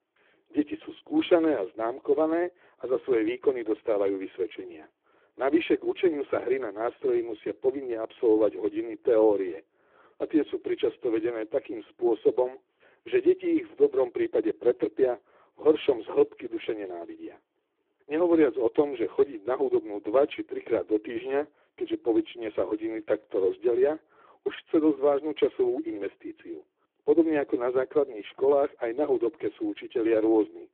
Deti sú skúšané a známkované a za svoje výkony dostávajú vysvedčenia. Navyše k učeniu sa hry na nástroji musia povinne absolvovať hodiny teórie a tie sú pričasto vedené takým spôsobom, že deti ich v dobrom prípade pretrpia, v horšom z hĺbky duše nenávidia. Nehovoriac o tom, že chodiť na hudobnú dva či trikrát do týždňa, keďže po sa hodiny takto rozdelia, už chce dosť vážnu časovú investíciu. Podobne ako na základných školách, aj na hudobke sú učitelia rôzni.